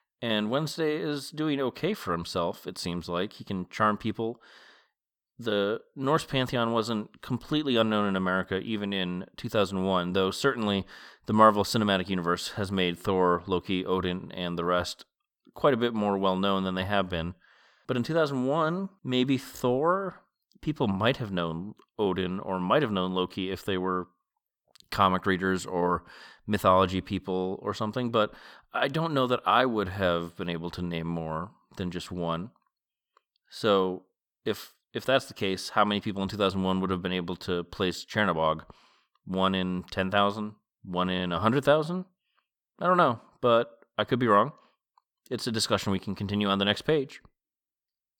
and Wednesday is doing okay for himself, it seems like. He can charm people. The Norse pantheon wasn't completely unknown in America even in 2001, though certainly the Marvel Cinematic Universe has made Thor, Loki, Odin, and the rest quite a bit more well known than they have been. But in 2001, maybe Thor, people might have known Odin or might have known Loki if they were comic readers or mythology people or something, but I don't know that I would have been able to name more than just one. So if if that's the case, how many people in 2001 would have been able to place Chernobog? One in 10,000? One in 100,000? I don't know, but I could be wrong. It's a discussion we can continue on the next page.